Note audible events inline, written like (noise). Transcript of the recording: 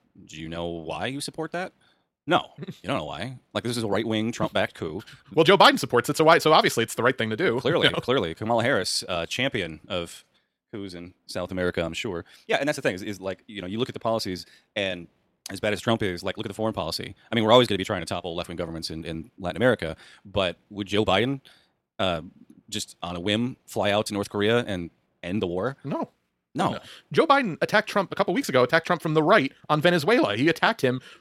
do you know why you support that no you don't know why like this is a right wing trump backed coup (laughs) well joe biden supports it so why so obviously it's the right thing to do clearly you know? clearly Kamala Harris uh, champion of Who's in South America, I'm sure. Yeah, and that's the thing is, is like, you know, you look at the policies, and as bad as Trump is, like, look at the foreign policy. I mean, we're always going to be trying to topple left wing governments in, in Latin America, but would Joe Biden uh, just on a whim fly out to North Korea and end the war? No. No. no. no. Joe Biden attacked Trump a couple weeks ago, attacked Trump from the right. On Venezuela, he attacked him